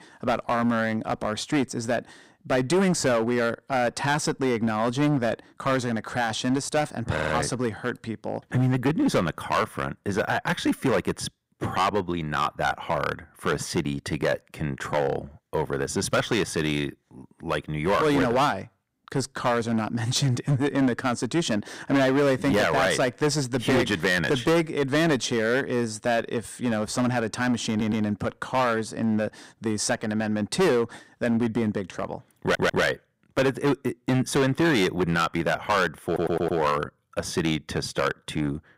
about armoring up our streets, is that by doing so we are uh, tacitly acknowledging that cars are going to crash into stuff and possibly right. hurt people i mean the good news on the car front is that i actually feel like it's probably not that hard for a city to get control over this especially a city like new york well you know the... why because cars are not mentioned in the, in the constitution i mean i really think yeah, that that's right. like this is the Huge big advantage the big advantage here is that if you know if someone had a time machine and put cars in the, the second amendment too then we'd be in big trouble right but it, it, it, in, so in theory it would not be that hard for a city to start to